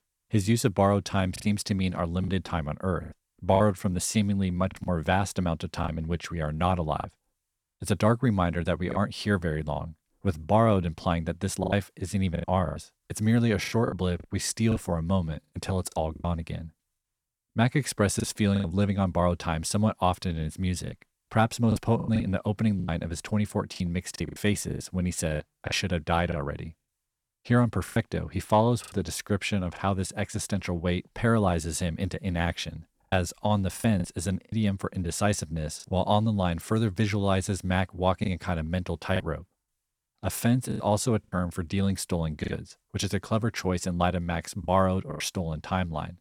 his use of borrowed time seems to mean our limited time on Earth, borrowed from the seemingly much more vast amount of time in which we are not alive. It's a dark reminder that we aren't here very long, with borrowed implying that this life isn't even ours. It's merely a short blip we steal for a moment until it's all gone again. Mac expresses this feeling of living on borrowed time somewhat often in his music. Perhaps most potently in the opening line of his 2014 mixtape Faces when he said, I should have died already. Here on Perfecto, he follows with a description of how this existential weight paralyzes him into inaction, as on the fence is an idiom for indecisiveness, while on the line further visualizes Mac walking a kind of mental tightrope. A fence is also a term for dealing stolen goods, which is a clever choice in light of Mac's borrowed or stolen timeline.